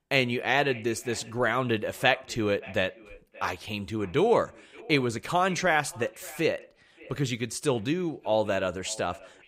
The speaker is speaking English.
and you added this this grounded effect to it that i came to adore it was a contrast that fit because you could still do all that other stuff